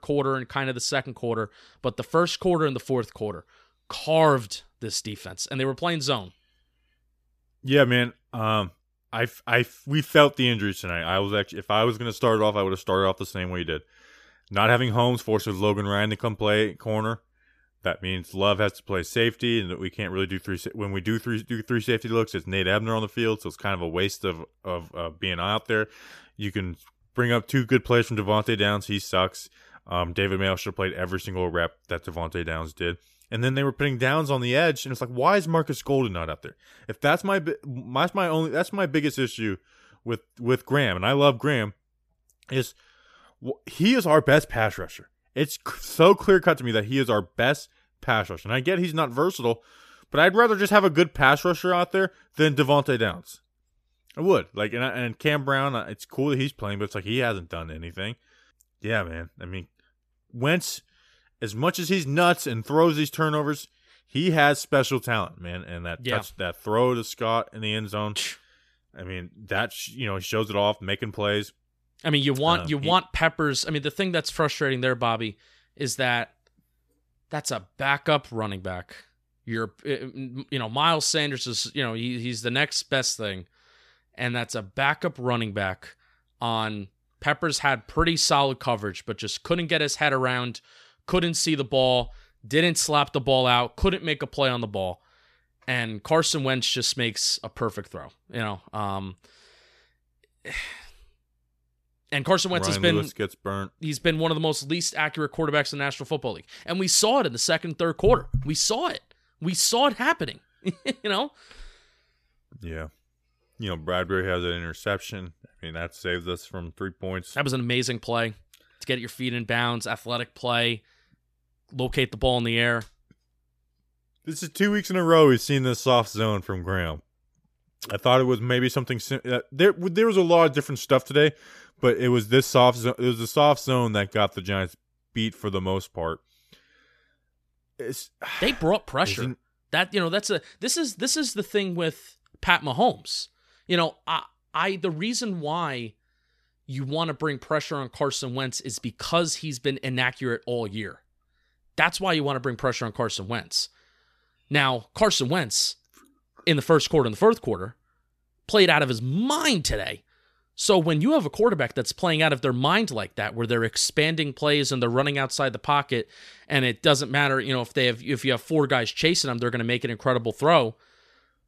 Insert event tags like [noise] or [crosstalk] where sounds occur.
quarter and kind of the second quarter, but the first quarter and the fourth quarter. Carved this defense, and they were playing zone. Yeah, man. Um, I, I, we felt the injuries tonight. I was actually, if I was going to start off, I would have started off the same way you did. Not having Holmes forces Logan Ryan to come play corner. That means Love has to play safety, and that we can't really do three. When we do three, do three safety looks, it's Nate Ebner on the field, so it's kind of a waste of of uh, being out there. You can bring up two good players from Devontae Downs. He sucks. Um, David Mayo should have played every single rep that Devontae Downs did. And then they were putting downs on the edge, and it's like, why is Marcus Golden not out there? If that's my, my my only that's my biggest issue with with Graham, and I love Graham, is well, he is our best pass rusher. It's c- so clear cut to me that he is our best pass rusher. And I get he's not versatile, but I'd rather just have a good pass rusher out there than Devontae Downs. I would like, and I, and Cam Brown. It's cool that he's playing, but it's like he hasn't done anything. Yeah, man. I mean, Wentz. As much as he's nuts and throws these turnovers, he has special talent, man. And that yeah. touch, that throw to Scott in the end zone—I mean, that you know—he shows it off, making plays. I mean, you want uh, you he, want peppers. I mean, the thing that's frustrating there, Bobby, is that that's a backup running back. You're you know, Miles Sanders is you know he, he's the next best thing, and that's a backup running back. On peppers had pretty solid coverage, but just couldn't get his head around. Couldn't see the ball, didn't slap the ball out, couldn't make a play on the ball, and Carson Wentz just makes a perfect throw. You know, um, and Carson Wentz Ryan has been—he's been one of the most least accurate quarterbacks in the National Football League, and we saw it in the second, third quarter. Sure. We saw it. We saw it happening. [laughs] you know. Yeah, you know Bradbury has an interception. I mean, that saved us from three points. That was an amazing play to get at your feet in bounds, athletic play. Locate the ball in the air. This is two weeks in a row we've seen this soft zone from Graham. I thought it was maybe something. Uh, there, there was a lot of different stuff today, but it was this soft zone. It was the soft zone that got the Giants beat for the most part. It's, they brought pressure. That you know that's a this is this is the thing with Pat Mahomes. You know, I, I, the reason why you want to bring pressure on Carson Wentz is because he's been inaccurate all year. That's why you want to bring pressure on Carson Wentz. Now, Carson Wentz in the first quarter and the fourth quarter played out of his mind today. So when you have a quarterback that's playing out of their mind like that, where they're expanding plays and they're running outside the pocket, and it doesn't matter, you know, if they have if you have four guys chasing them, they're going to make an incredible throw.